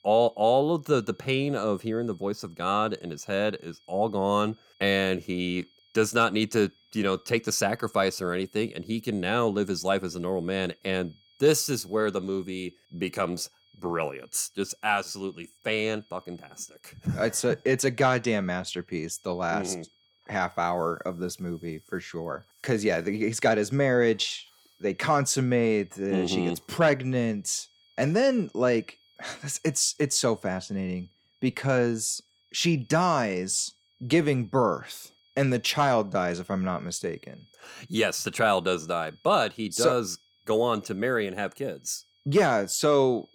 all all of the, the pain of hearing the voice of god in his head is all gone and he does not need to you know take the sacrifice or anything and he can now live his life as a normal man and this is where the movie becomes brilliant. Just absolutely fan-fucking-tastic. it's, a, it's a goddamn masterpiece, the last mm-hmm. half hour of this movie, for sure. Because, yeah, he's got his marriage. They consummate. Mm-hmm. Uh, she gets pregnant. And then, like, it's, it's, it's so fascinating. Because she dies giving birth. And the child dies, if I'm not mistaken. Yes, the child does die. But he does... So- Go on to marry and have kids. Yeah. So